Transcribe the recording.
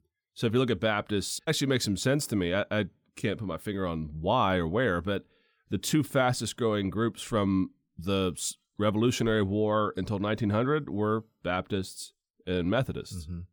so if you look at baptists it actually makes some sense to me I, I can't put my finger on why or where but the two fastest growing groups from the revolutionary war until 1900 were baptists and methodists